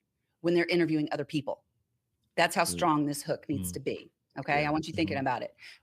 when they're interviewing other people. That's how mm. strong this hook needs mm. to be. Okay. Yeah. I want you thinking mm. about it.